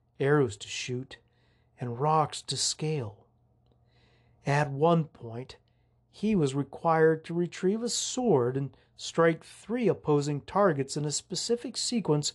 arrows to shoot and rocks to scale. at one point he was required to retrieve a sword and strike three opposing targets in a specific sequence